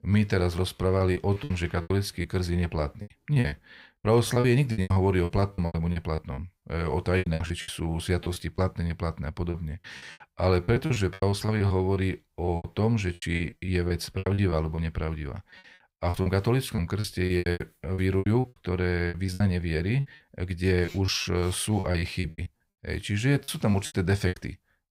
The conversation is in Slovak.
my teraz rozprávali o tom, že katolický krst je neplatný. Nie. V Pravoslavie nikdy nehovorí o platnom alebo neplatnom o tajinách, že či sú sviatosti platné, neplatné a podobne. Ale pretože pravoslavie hovorí o tom, že či je vec pravdivá alebo nepravdivá. A v tom katolickom krste je víruju, ktoré vyznanie viery, kde už sú aj chyby. Čiže sú tam určité defekty.